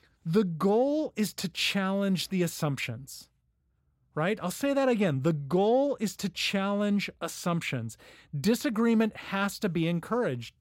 The goal is to challenge the assumptions, right? I'll say that again. The goal is to challenge assumptions. Disagreement has to be encouraged.